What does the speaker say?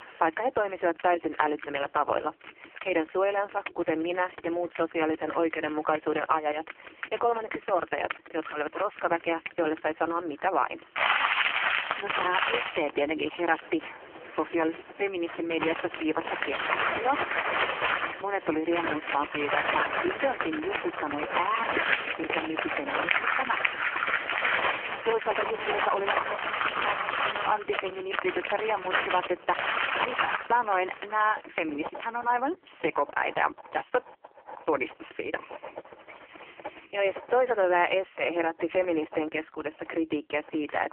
vaikka he toimisivat täysin älyttömillä tavoilla. Heidän suojelensa, kuten minä ja muut sosiaalisen oikeudenmukaisuuden ajajat. Ja kolmanneksi sortajat, jotka olivat roskaväkeä, joille sai sanoa mitä vain. No tämä essee tietenkin herätti sosiaalisessa feministi-mediassa kiivasta keskustelua. Monet oli riemuissaan siitä, että vihdoinkin joku sanoi ääneen, mikä nykyfeminismissä mättää. Toisaalta juhlioita olivat myös nämä vanhat kunnon antifeministit, jotka riemuitsivat, että mitä sanoin, nämä feministit on aivan sekopäitä ja tässä todistus siitä. Joo, ja sitten toisaalta tämä esse herätti feministien keskuudessa kritiikkiä siitä,